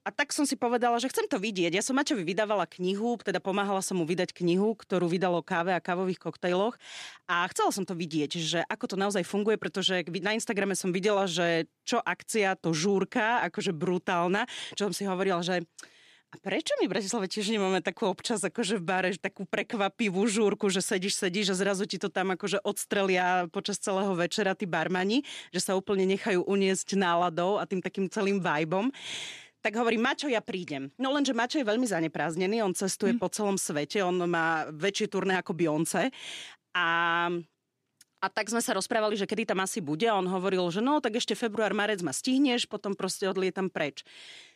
A tak som si povedala, že chcem to vidieť. Ja som Mačovi vydávala knihu, teda pomáhala som mu vydať knihu, ktorú vydalo o káve a kávových koktejloch. A chcela som to vidieť, že ako to naozaj funguje, pretože na Instagrame som videla, že čo akcia, to žúrka, akože brutálna. Čo som si hovorila, že a prečo my v Bratislave tiež nemáme takú občas, akože v bárež takú prekvapivú žúrku, že sedíš, sedíš a zrazu ti to tam akože odstrelia počas celého večera tí barmani, že sa úplne nechajú uniesť náladou a tým takým celým vibom. Tak hovorí, Mačo, ja prídem. No lenže Mačo je veľmi zaneprázdnený, on cestuje mm. po celom svete, on má väčšie turné ako Bionce a, a tak sme sa rozprávali, že kedy tam asi bude a on hovoril, že no tak ešte február-marec ma stihneš, potom proste odlie preč.